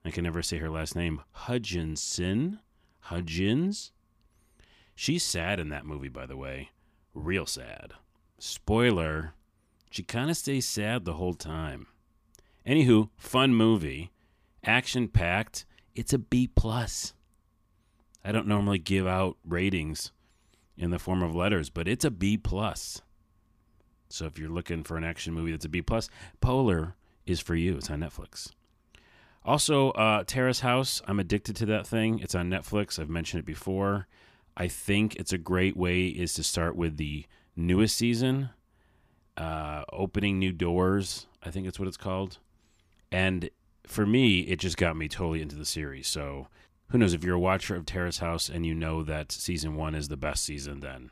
i can never say her last name hudgenson hudgens she's sad in that movie by the way real sad spoiler she kinda stays sad the whole time anywho fun movie action packed it's a b plus i don't normally give out ratings in the form of letters but it's a b plus so if you're looking for an action movie that's a B plus, Polar is for you. It's on Netflix. Also, uh, Terrace House. I'm addicted to that thing. It's on Netflix. I've mentioned it before. I think it's a great way is to start with the newest season, uh, opening new doors. I think it's what it's called. And for me, it just got me totally into the series. So who knows if you're a watcher of Terrace House and you know that season one is the best season, then